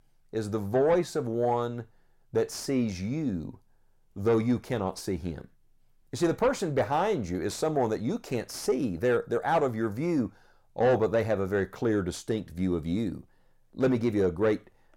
is the voice of one that sees you, though you cannot see Him. You see, the person behind you is someone that you can't see. They're, they're out of your view. Oh, but they have a very clear, distinct view of you. Let me give you a great